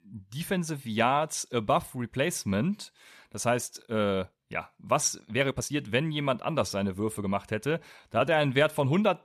Defensive Yards Above Replacement, das heißt. Äh, ja, was wäre passiert, wenn jemand anders seine Würfe gemacht hätte? Da hat er einen Wert von 100